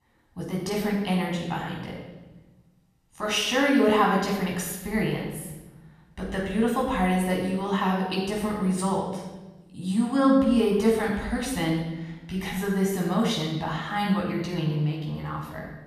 with a different energy behind it? For sure, you would have a different experience, but the beautiful part is that you will have a different result you will be a different person because of this emotion behind what you're doing and making an offer.